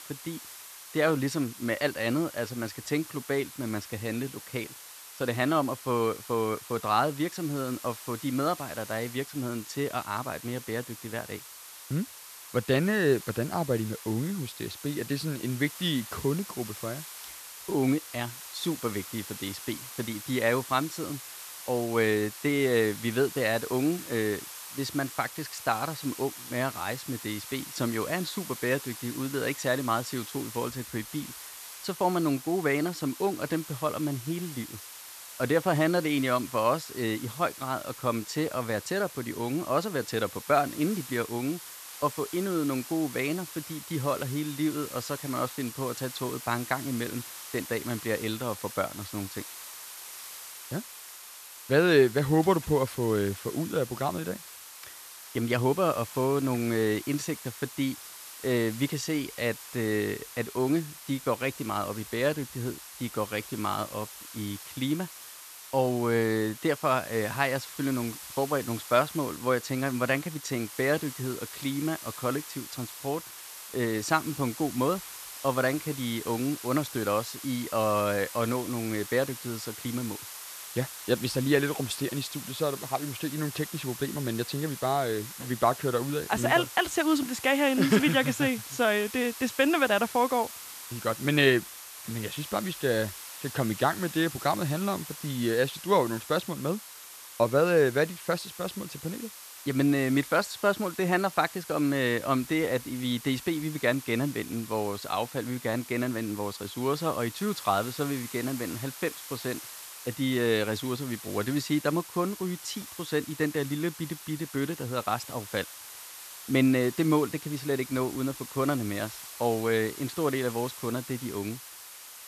Fordi det er jo ligesom med alt andet. Altså, man skal tænke globalt, men man skal handle lokalt. Så det handler om at få, få, få drejet virksomheden og få de medarbejdere, der er i virksomheden, til at arbejde mere bæredygtigt hver dag. Hmm. Hvordan, hvordan arbejder I med unge hos DSB? Er det sådan en vigtig kundegruppe for jer? Unge er super vigtige for DSB, fordi de er jo fremtiden. Og øh, det øh, vi ved, det er, at unge, øh, hvis man faktisk starter som ung med at rejse med DSB, som jo er en super bæredygtig, udleder ikke særlig meget CO2 i forhold til at køre i bil, så får man nogle gode vaner som ung, og dem beholder man hele livet. Og derfor handler det egentlig om for os øh, i høj grad at komme til at være tættere på de unge, også at være tættere på børn, inden de bliver unge, og få indud nogle gode vaner, fordi de holder hele livet, og så kan man også finde på at tage toget bare en gang imellem den dag, man bliver ældre og får børn og sådan nogle ting. Hvad, hvad håber du på at få øh, få ud af programmet i dag? Jamen, jeg håber at få nogle øh, indsigter, fordi øh, vi kan se at øh, at unge, de går rigtig meget op i bæredygtighed, de går rigtig meget op i klima. Og øh, derfor øh, har jeg selvfølgelig nogle forberedt nogle spørgsmål, hvor jeg tænker, hvordan kan vi tænke bæredygtighed og klima og kollektiv transport øh, sammen på en god måde, og hvordan kan de unge understøtte os i at, øh, at nå nogle øh, bæredygtigheds og klimamål? Ja, ja, hvis der lige er lidt rumsterende i studiet, så har vi måske lige nogle tekniske problemer, men jeg tænker, at vi bare øh, vi bare kører derudad. Altså alt, alt ser ud, som det skal herinde, så vidt jeg kan se, så øh, det, det er spændende, hvad der, er, der foregår. Det er godt, men, øh, men jeg synes bare, at vi skal, skal komme i gang med det, programmet handler om, fordi øh, du har jo nogle spørgsmål med, og hvad, øh, hvad er dit første spørgsmål til panelet? Jamen øh, mit første spørgsmål, det handler faktisk om øh, om det, at vi i DSB, vi vil gerne genanvende vores affald, vi vil gerne genanvende vores ressourcer, og i 2030, så vil vi genanvende 90%, procent af de øh, ressourcer, vi bruger. Det vil sige, der må kun ryge 10% i den der lille bitte, bitte bøtte, der hedder restaffald. Men øh, det mål, det kan vi slet ikke nå, uden at få kunderne med os. Og øh, en stor del af vores kunder, det er de unge.